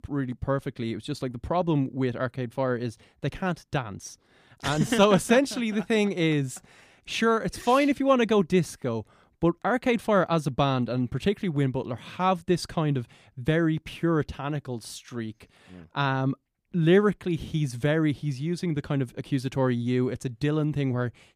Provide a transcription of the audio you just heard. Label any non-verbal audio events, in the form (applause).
really perfectly. It was just like the problem with Arcade Fire is they can't dance, and so (laughs) essentially the thing is, sure it's fine if you want to go disco, but Arcade Fire as a band and particularly Win Butler have this kind of very puritanical streak. Yeah. Um, Lyrically, he's very, he's using the kind of accusatory you. It's a Dylan thing where